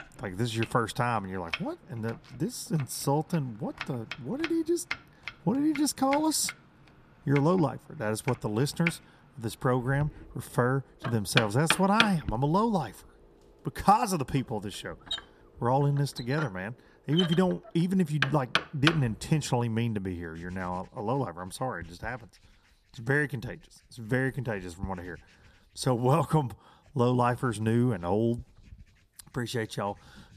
like this is your first time and you're like what and the, this insulting what the what did he just what did he just call us you're a low lifer that is what the listeners of this program refer to themselves that's what i am i'm a low lifer because of the people of this show we're all in this together man even if you don't even if you like didn't intentionally mean to be here you're now a low lifer i'm sorry it just happens it's very contagious. It's very contagious from what I hear. So, welcome, low lifers, new and old. Appreciate y'all